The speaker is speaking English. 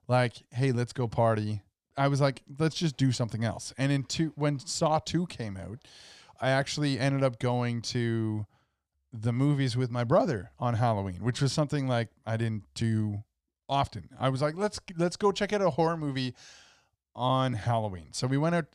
like, hey, let's go party. I was like, let's just do something else. And in two, when Saw Two came out, I actually ended up going to the movies with my brother on Halloween, which was something like I didn't do often. I was like, let's let's go check out a horror movie on Halloween. So we went out